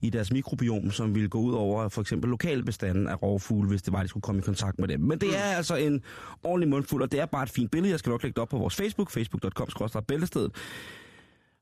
i deres mikrobiom, som vil gå ud over for eksempel lokalbestanden af rovfugle, hvis det var, at de skulle komme i kontakt med dem. Men det mm. er altså en ordentlig mundfuld, og det er bare et fint billede. Jeg skal nok lægge det op på vores Facebook, facebook.com-bæltestedet.